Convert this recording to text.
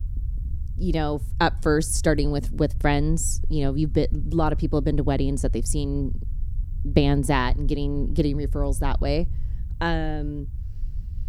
you know, at first starting with with friends. You know, you've been a lot of people have been to weddings that they've seen. Bands at and getting getting referrals that way, um,